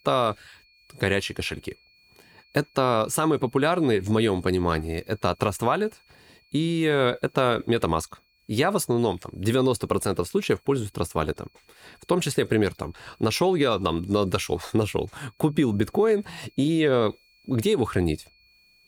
горячие кошельки. Это самые популярные, в моем понимании, это Trust Wallet и это MetaMask. Я в основном, там, 90% случаев пользуюсь Trust Wallet. В том числе, например, там, нашел я, там, дошел, нашел, купил биткоин и где его хранить?